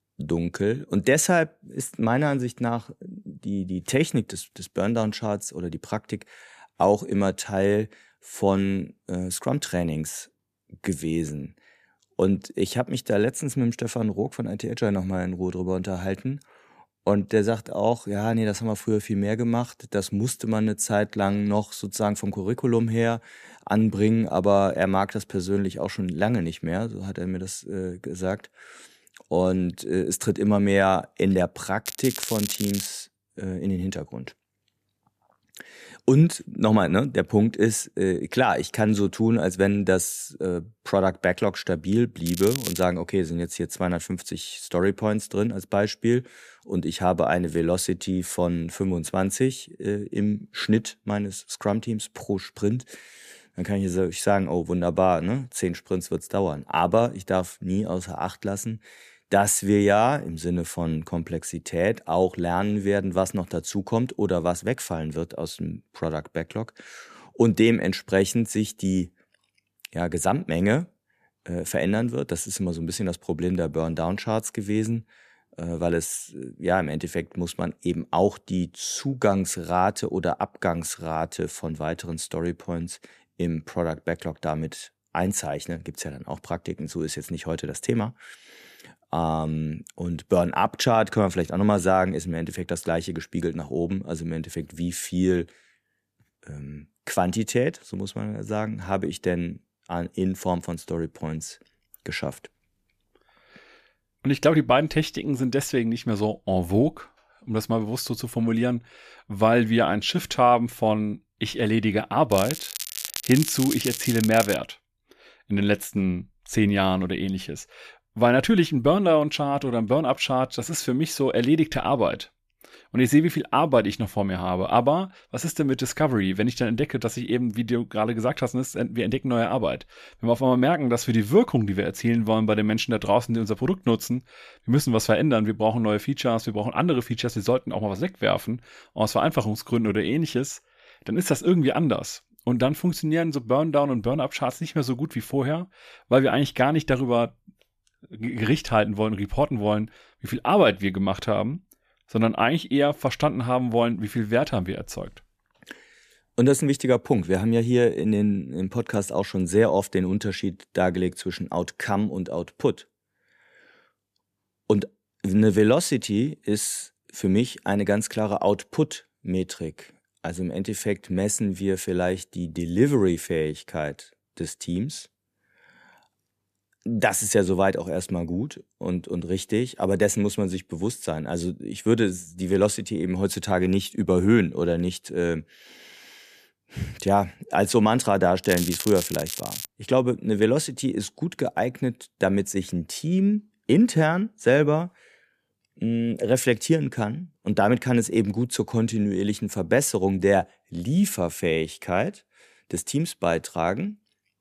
Dunkel. Und deshalb ist meiner Ansicht nach die, die Technik des, des Burndown Charts oder die Praktik auch immer Teil von äh, Scrum Trainings gewesen. Und ich habe mich da letztens mit dem Stefan Rog von IT Agile nochmal in Ruhe drüber unterhalten. Und der sagt auch, ja, nee, das haben wir früher viel mehr gemacht. Das musste man eine Zeit lang noch sozusagen vom Curriculum her anbringen. Aber er mag das persönlich auch schon lange nicht mehr. So hat er mir das äh, gesagt. Und äh, es tritt immer mehr in der Praktik von Teams äh, in den Hintergrund. Und nochmal, ne, der Punkt ist, äh, klar, ich kann so tun, als wenn das äh, Product Backlog stabil bliebe und sagen, okay, sind jetzt hier 250 Story Points drin als Beispiel und ich habe eine Velocity von 25 äh, im Schnitt meines Scrum Teams pro Sprint. Dann kann ich sagen, oh wunderbar, 10 ne? Sprints wird es dauern. Aber ich darf nie außer Acht lassen, dass wir ja im Sinne von Komplexität auch lernen werden, was noch dazukommt oder was wegfallen wird aus dem Product Backlog und dementsprechend sich die ja, Gesamtmenge äh, verändern wird. Das ist immer so ein bisschen das Problem der Burn-Down-Charts gewesen, äh, weil es äh, ja im Endeffekt muss man eben auch die Zugangsrate oder Abgangsrate von weiteren Story Points im Product Backlog damit einzeichnen. Gibt es ja dann auch Praktiken, so ist jetzt nicht heute das Thema. Um, und Burn-Up-Chart, können wir vielleicht auch nochmal sagen, ist im Endeffekt das gleiche gespiegelt nach oben. Also im Endeffekt, wie viel ähm, Quantität, so muss man sagen, habe ich denn an, in Form von Storypoints geschafft? Und ich glaube, die beiden Techniken sind deswegen nicht mehr so en vogue, um das mal bewusst so zu formulieren, weil wir einen Shift haben von, ich erledige Arbeit, hinzu, ich erziele Mehrwert in den letzten zehn Jahren oder ähnliches. Weil natürlich ein Burn-Down-Chart oder ein Burn-Up-Chart, das ist für mich so erledigte Arbeit. Und ich sehe, wie viel Arbeit ich noch vor mir habe. Aber was ist denn mit Discovery, wenn ich dann entdecke, dass ich eben, wie du gerade gesagt hast, ist, wir entdecken neue Arbeit. Wenn wir auf einmal merken, dass wir die Wirkung, die wir erzielen wollen bei den Menschen da draußen, die unser Produkt nutzen, wir müssen was verändern, wir brauchen neue Features, wir brauchen andere Features, wir sollten auch mal was wegwerfen, aus Vereinfachungsgründen oder ähnliches, dann ist das irgendwie anders. Und dann funktionieren so Burn-Down und Burn-Up-Charts nicht mehr so gut wie vorher, weil wir eigentlich gar nicht darüber... Gericht halten wollen, reporten wollen, wie viel Arbeit wir gemacht haben, sondern eigentlich eher verstanden haben wollen, wie viel Wert haben wir erzeugt. Und das ist ein wichtiger Punkt. Wir haben ja hier in den, im Podcast auch schon sehr oft den Unterschied dargelegt zwischen Outcome und Output. Und eine Velocity ist für mich eine ganz klare Output-Metrik. Also im Endeffekt messen wir vielleicht die Delivery-Fähigkeit des Teams. Das ist ja soweit auch erstmal gut und, und richtig, aber dessen muss man sich bewusst sein. Also ich würde die Velocity eben heutzutage nicht überhöhen oder nicht äh, tja, als so Mantra darstellen, wie es früher vielleicht war. Ich glaube, eine Velocity ist gut geeignet, damit sich ein Team intern selber mh, reflektieren kann und damit kann es eben gut zur kontinuierlichen Verbesserung der Lieferfähigkeit des Teams beitragen.